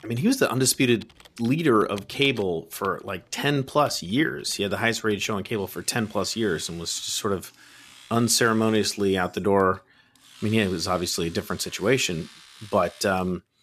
I mean, he was the undisputed leader of cable for like ten plus years. He had the highest rated show on cable for ten plus years and was just sort of unceremoniously out the door. I mean, yeah, it was obviously a different situation, but um,